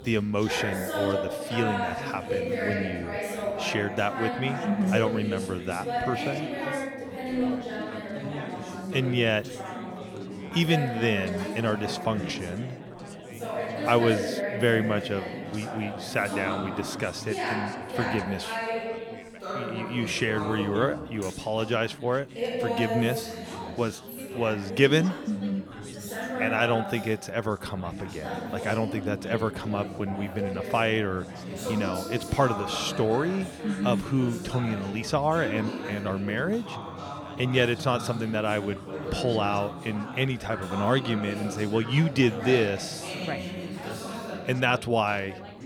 the emotion or the feeling that happened when you shared that with me mm-hmm. i don't remember that per se and yet even then in our dysfunction i was very much of we we sat down we discussed it and forgiveness you, you shared where you were you apologized for it forgiveness was was given mm-hmm. And I don't think it's ever come up again. Like I don't think that's ever come up when we've been in a fight, or you know, it's part of the story mm-hmm. of who Tony and Elisa are and and our marriage. And yet, it's not something that I would pull out in any type of an argument and say, "Well, you did this, right?" And that's why